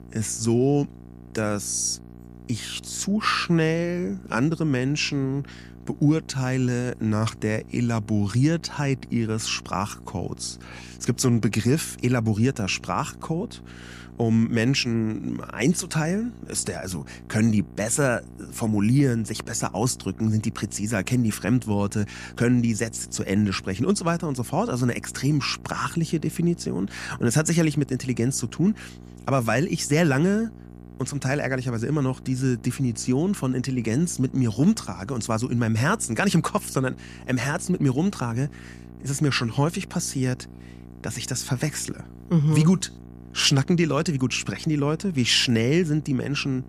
ist so, dass ich zu schnell andere Menschen beurteile nach der elaboriertheit ihres Sprachcodes. Es gibt so einen Begriff elaborierter Sprachcode, um Menschen einzuteilen, ist der also können die besser formulieren, sich besser ausdrücken, sind die präziser, kennen die Fremdworte, können die Sätze zu Ende sprechen und so weiter und so fort, also eine extrem sprachliche Definition und es hat sicherlich mit Intelligenz zu tun, aber weil ich sehr lange und zum Teil ärgerlicherweise immer noch diese Definition von Intelligenz mit mir rumtrage, und zwar so in meinem Herzen, gar nicht im Kopf, sondern im Herzen mit mir rumtrage, ist es mir schon häufig passiert, dass ich das verwechsle. Mhm. Wie gut schnacken die Leute, wie gut sprechen die Leute, wie schnell sind die Menschen